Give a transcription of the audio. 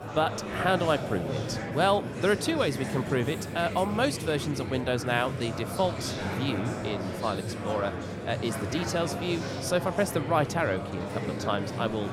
but how do i prove it well there are two ways we can prove it uh, on most versions of windows now the default view in file explorer uh, is the details view so if i press the right arrow key a couple of times i will